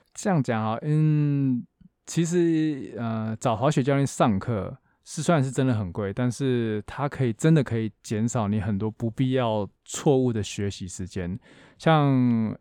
？这样讲啊，嗯，其实呃，找滑雪教练上课是算是真的很贵，但是他可以真的可以减少你很多不必要错误的学习时间。像